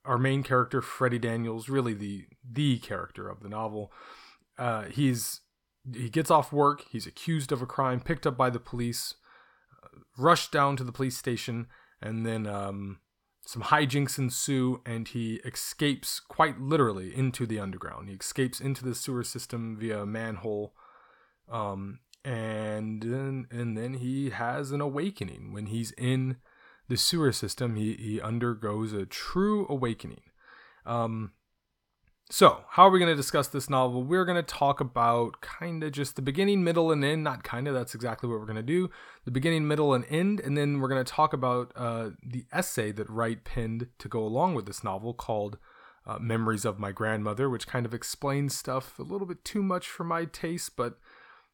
our main character, Freddie Daniels, really the the character of the novel, uh, he's he gets off work, he's accused of a crime, picked up by the police, uh, rushed down to the police station, and then um, some hijinks ensue, and he escapes quite literally into the underground. He escapes into the sewer system via a manhole. Um and, and and then he has an awakening when he's in the sewer system he he undergoes a true awakening. Um. So how are we going to discuss this novel? We're going to talk about kind of just the beginning, middle, and end. Not kind of. That's exactly what we're going to do: the beginning, middle, and end. And then we're going to talk about uh the essay that Wright penned to go along with this novel called uh, Memories of My Grandmother, which kind of explains stuff a little bit too much for my taste, but